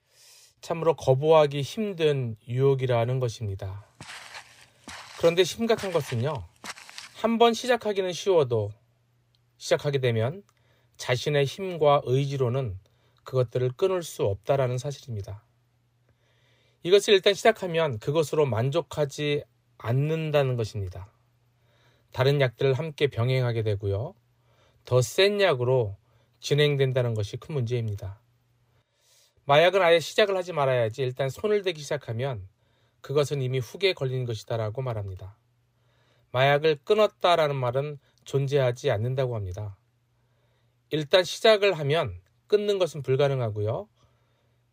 참으로 거부하기 힘든 유혹이라는 것입니다. 그런데 심각한 것은요. 한번 시작하기는 쉬워도 시작하게 되면 자신의 힘과 의지로는 그것들을 끊을 수 없다라는 사실입니다. 이것을 일단 시작하면 그것으로 만족하지 않는다는 것입니다. 다른 약들을 함께 병행하게 되고요. 더센 약으로 진행된다는 것이 큰 문제입니다. 마약은 아예 시작을 하지 말아야지 일단 손을 대기 시작하면 그것은 이미 후계에 걸린 것이다 라고 말합니다. 마약을 끊었다 라는 말은 존재하지 않는다고 합니다. 일단 시작을 하면 끊는 것은 불가능하고요.